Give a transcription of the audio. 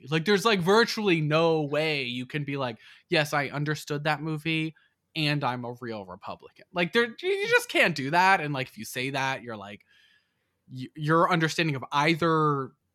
Like, there's like virtually no way you can be like, Yes, I understood that movie, and I'm a real Republican. Like, there you just can't do that. And like, if you say that, you're like, y- your understanding of either